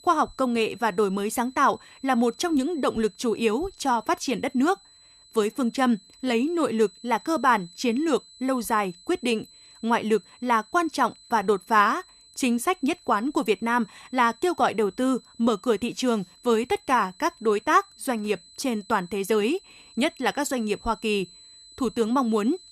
khoa học công nghệ và đổi mới sáng tạo là một trong những động lực chủ yếu cho phát triển đất nước với phương châm lấy nội lực là cơ bản, chiến lược, lâu dài, quyết định, ngoại lực là quan trọng và đột phá. Chính sách nhất quán của Việt Nam là kêu gọi đầu tư, mở cửa thị trường với tất cả các đối tác, doanh nghiệp trên toàn thế giới, nhất là các doanh nghiệp Hoa Kỳ. Thủ tướng mong muốn